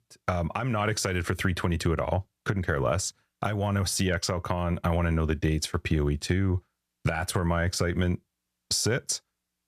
i'm not excited for 322 at all couldn't care less i want to see xlcon i want to know the dates for poe2 that's where my excitement sits